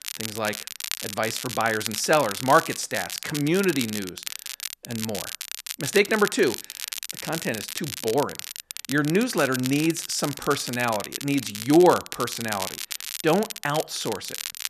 things like Advice for buyers and sellers, market stats, community news, and more. Mistake number two the content is too boring. Your newsletter needs some personality. It needs your personality. Don't outsource it.